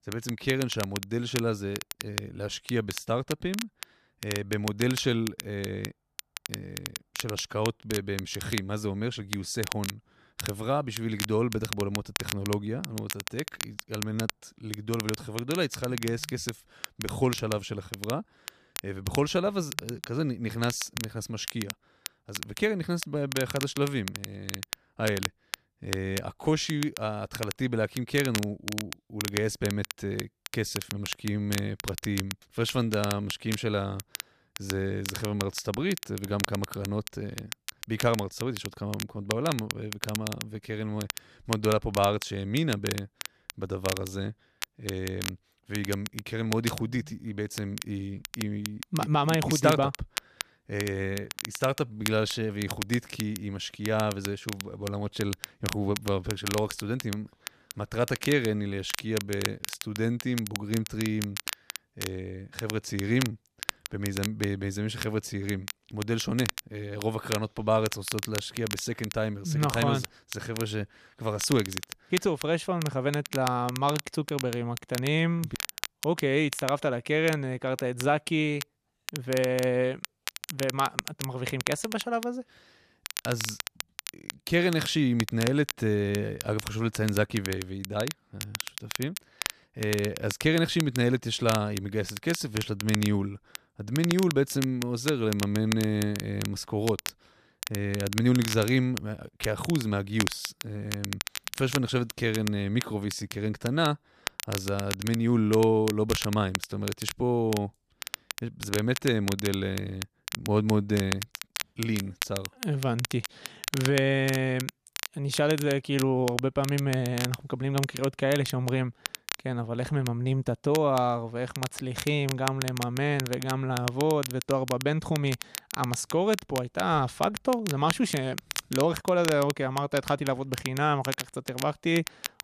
זה בעצם קרן שהמודל שלה זה להשקיע בסטארט-אפים, במודל של, של השקעות בהמשכי, מה זה אומר? של גיוסי הון. חברה, בשביל לגדול, בטח בעולמות הטכנולוגיה, בעולמות הטק, על מנת לגדול ולהיות חברה גדולה, היא צריכה לגייס כסף בכל שלב של החברה, ובכל שלב אז, כזה נכנס, נכנס משקיע. אז, וקרן נכנסת באחד השלבים האלה. הקושי ההתחלתי בלהקים קרן הוא, הוא, הוא לגייס באמת כסף ממשקיעים פרטיים. פרשפנד המשקיעים שלה זה, זה חבר'ה מארצות הברית, וגם כמה קרנות. בעיקר בארצות הברית, יש עוד כמה מקומות בעולם, ו- וכמה, וקרן מ- מאוד גדולה פה בארץ שהאמינה ב- בדבר הזה. והיא גם, היא קרן מאוד ייחודית, היא בעצם, היא סטארט מה, היא, מה היא ייחודי סטארט-אפ. בה? Uh, היא סטארט-אפ בגלל שהיא ייחודית, כי היא משקיעה, וזה שוב בעולמות של, אם אנחנו כבר בפרק של לא רק סטודנטים, מטרת הקרן היא להשקיע בסטודנטים, בוגרים טריים, uh, חבר'ה צעירים, במיזמים במזע, של חבר'ה צעירים. מודל שונה, רוב הקרנות פה בארץ רוצות להשקיע בסקנד טיימר, סקנד טיימר זה חבר'ה שכבר עשו אקזיט. קיצור, פרשפון מכוונת למרק צוקרברים הקטנים, אוקיי, הצטרפת לקרן, הכרת את זאקי, ומה, אתם מרוויחים כסף בשלב הזה? אז קרן איך שהיא מתנהלת, אגב, חשוב לציין זאקי ועידי, שותפים, אז קרן איך שהיא מתנהלת, יש לה, היא מגייסת כסף ויש לה דמי ניהול. הדמי ניהול בעצם עוזר לממן uh, uh, משכורות. Uh, הדמי ניהול נגזרים uh, כאחוז מהגיוס. לפי uh, רשוי אני חושב שקרן uh, מיקרו-ויס קרן קטנה, אז הדמי ניהול לא, לא בשמיים. זאת אומרת, יש פה, זה באמת מודל uh, מאוד מאוד לין, uh, צר. הבנתי. ואני אשאל את זה, כאילו, הרבה פעמים uh, אנחנו מקבלים גם קריאות כאלה שאומרים, כן, אבל איך מממנים את התואר, ואיך מצליחים גם לממן וגם לעבוד, ותואר בבינתחומי, המשכורת פה הייתה פקטור? זה משהו שלאורך כל הזה, אוקיי, אמרת, התחלתי לעבוד בחינם, אחר כך קצת הרווחתי,